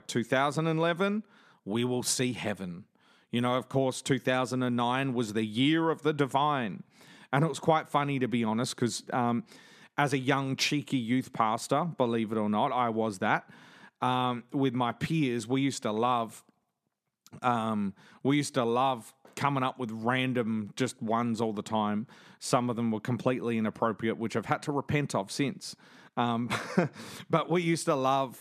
2011 we will see heaven you know of course 2009 was the year of the divine and it was quite funny to be honest because um, as a young cheeky youth pastor believe it or not I was that. Um, with my peers, we used to love um, we used to love coming up with random just ones all the time. Some of them were completely inappropriate, which I've had to repent of since. Um, but we used to love